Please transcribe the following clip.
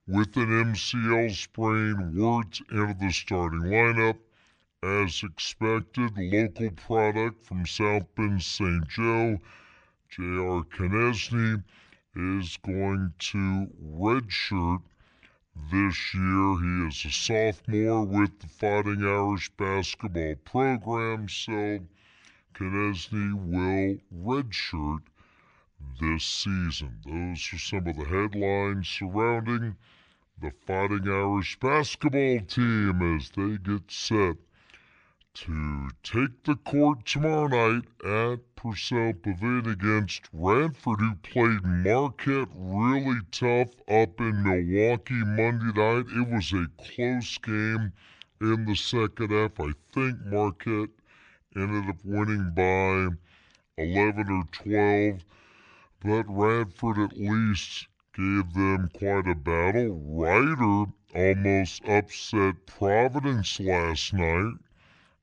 with an MCL sprain, Wirtz into the starting lineup. As expected, local product from South Bend St. Joe. JR Kinesny is going to redshirt this year. He is a sophomore with the Fighting Irish basketball program, so Kinesny will redshirt this season. Those are some of the headlines surrounding the Fighting Irish basketball team as they get set to take the court tomorrow night at Purcell Pavilion against Radford, who played Marquette really tough up in Milwaukee Monday night. It was a close game in the second half. I think Marquette ended up winning by. 11 or 12, but Radford at least gave them quite a battle. Ryder almost upset Providence last night.